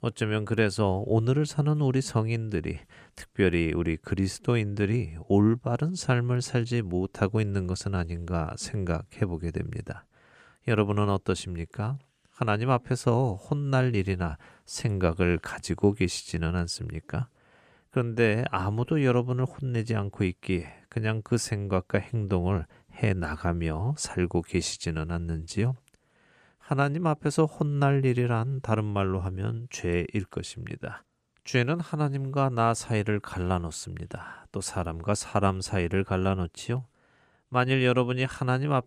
어쩌면 그래서 오늘을 사는 우리 성인들이 특별히 우리 그리스도인들이 올바른 삶을 살지 못하고 있는 것은 아닌가 생각해 보게 됩니다. 여러분은 어떠십니까? 하나님 앞에서 혼날 일이나 생각을 가지고 계시지는 않습니까? 그런데 아무도 여러분을 혼내지 않고 있기 그냥 그 생각과 행동을 해 나가며 살고 계시지는 않는지요? 하나님 앞에서 혼날 일이란 다른 말로 하면 죄일 것입니다. 죄는 하나님과 나 사이를 갈라놓습니다. 또 사람과 사람 사이를 갈라놓지요? 만일 여러분이 하나님